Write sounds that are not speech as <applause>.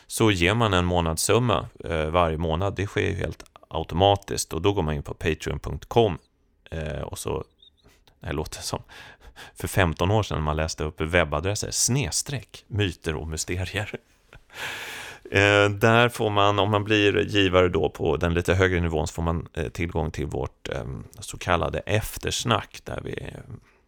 så ger man en månadssumma varje månad. Det sker ju helt automatiskt och då går man in på patreon.com. och så... Det låter som för 15 år sedan, när man läste upp webbadressen snedsträck, myter och mysterier. <laughs> där får man, Om man blir givare då på den lite högre nivån, så får man tillgång till vårt så kallade eftersnack, där vi